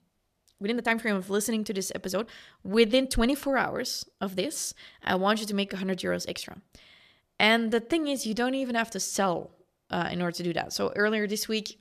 within the time frame of listening to this episode, within 24 hours of this. I want you to make 100 euros extra. And the thing is, you don't even have to sell uh, in order to do that. So, earlier this week,